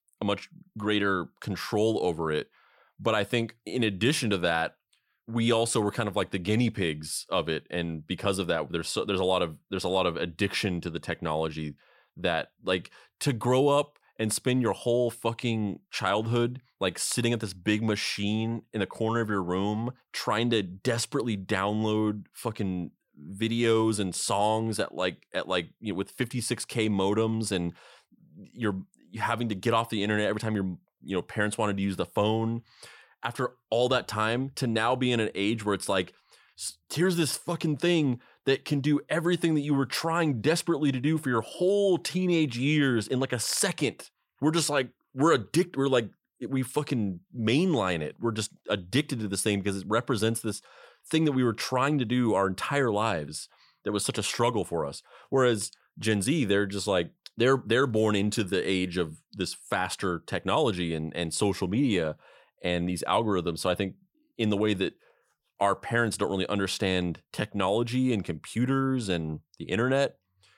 a much greater control over it. But I think in addition to that. We also were kind of like the guinea pigs of it, and because of that, there's so, there's a lot of there's a lot of addiction to the technology that like to grow up and spend your whole fucking childhood like sitting at this big machine in the corner of your room trying to desperately download fucking videos and songs at like at like you know with 56k modems and you're having to get off the internet every time your you know parents wanted to use the phone. After all that time, to now be in an age where it's like, here's this fucking thing that can do everything that you were trying desperately to do for your whole teenage years in like a second. We're just like, we're addicted, we're like, we fucking mainline it. We're just addicted to the same because it represents this thing that we were trying to do our entire lives that was such a struggle for us. Whereas Gen Z, they're just like, they're they're born into the age of this faster technology and and social media and these algorithms so i think in the way that our parents don't really understand technology and computers and the internet